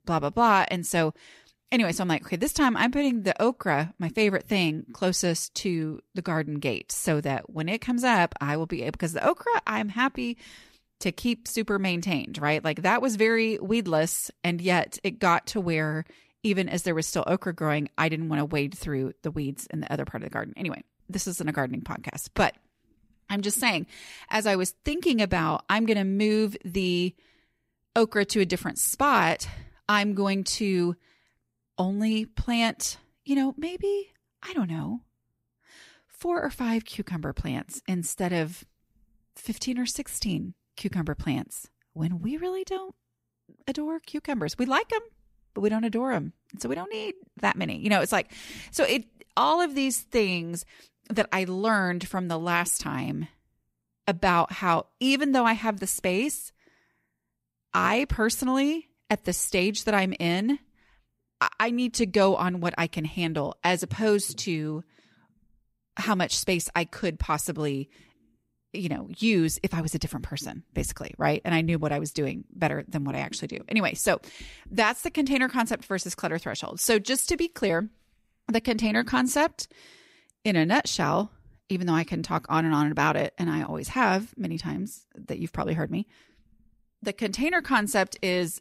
blah, blah, blah. And so Anyway, so I'm like, okay, this time I'm putting the okra, my favorite thing, closest to the garden gate so that when it comes up, I will be able, because the okra, I'm happy to keep super maintained, right? Like that was very weedless, and yet it got to where even as there was still okra growing, I didn't want to wade through the weeds in the other part of the garden. Anyway, this isn't a gardening podcast, but I'm just saying, as I was thinking about, I'm going to move the okra to a different spot, I'm going to, only plant, you know, maybe, I don't know, four or five cucumber plants instead of 15 or 16 cucumber plants when we really don't adore cucumbers. We like them, but we don't adore them. So we don't need that many. You know, it's like, so it, all of these things that I learned from the last time about how, even though I have the space, I personally, at the stage that I'm in, I need to go on what I can handle as opposed to how much space I could possibly, you know, use if I was a different person, basically, right? And I knew what I was doing better than what I actually do. Anyway, so that's the container concept versus clutter threshold. So, just to be clear, the container concept in a nutshell, even though I can talk on and on about it, and I always have many times that you've probably heard me, the container concept is